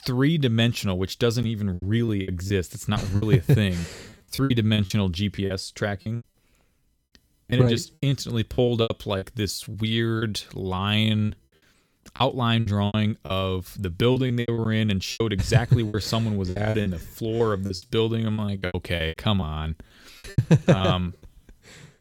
three dimensional, which doesn't even really exist. It's not really a thing. three dimensional GPS tracking. And right. it just instantly pulled up like this weird line, outline drawing of the building they were in and showed exactly where someone was at in the floor of this building. I'm like, okay, come on. um,